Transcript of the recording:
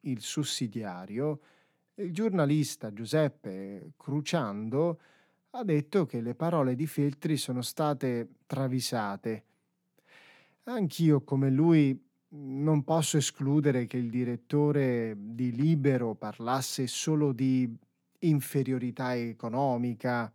Il sussidiario, il giornalista Giuseppe, cruciando, ha detto che le parole di Feltri sono state travisate. Anch'io, come lui, non posso escludere che il direttore di Libero parlasse solo di inferiorità economica